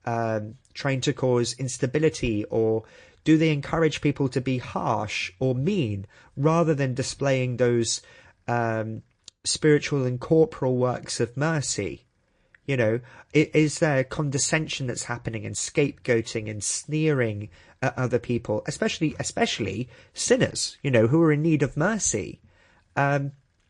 trying to cause instability or do they encourage people to be harsh or mean rather than displaying those um, spiritual and corporal works of mercy. you know, is there a condescension that's happening and scapegoating and sneering at other people, especially, especially sinners, you know, who are in need of mercy? Um,